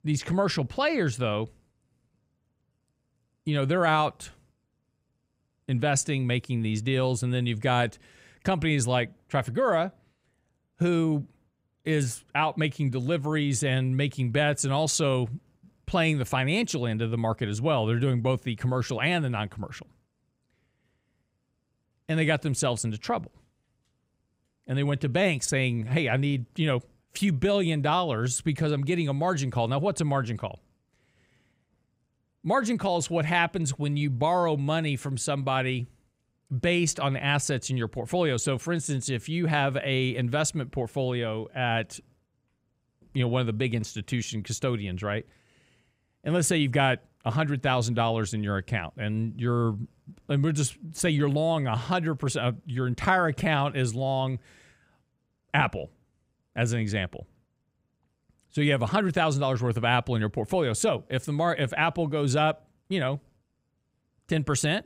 these commercial players, though, you know, they're out investing, making these deals. And then you've got companies like Trafigura, who is out making deliveries and making bets and also. Playing the financial end of the market as well, they're doing both the commercial and the non-commercial, and they got themselves into trouble. And they went to banks saying, "Hey, I need you know a few billion dollars because I'm getting a margin call." Now, what's a margin call? Margin call is what happens when you borrow money from somebody based on assets in your portfolio. So, for instance, if you have a investment portfolio at you know one of the big institution custodians, right? And let's say you've got hundred thousand dollars in your account, and you're, and we'll just say you're long hundred percent, your entire account is long Apple, as an example. So you have hundred thousand dollars worth of Apple in your portfolio. So if the mar- if Apple goes up, you know, ten percent,